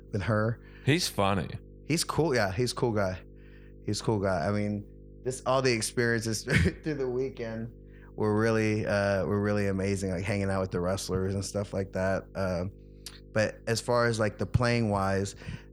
with her. He's funny. He's cool, yeah. He's cool guy. He's cool guy. I mean, this all the experiences through the weekend were really, uh, were really amazing. Like hanging out with the wrestlers and stuff like that. Uh, but as far as like the playing wise,